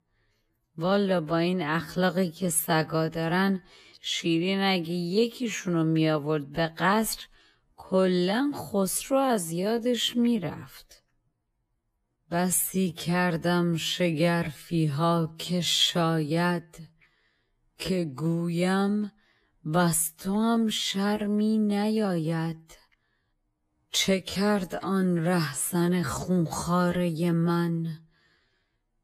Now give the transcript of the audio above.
والا با این اخلاقی که سگا دارن شیرین اگه یکیشونو میابود به قصر کلا خسرو از یادش میرفت بسی کردم شگرفی که شاید که گویم وستو هم شرمی نیاید چه کرد آن رهزن خونخاره من؟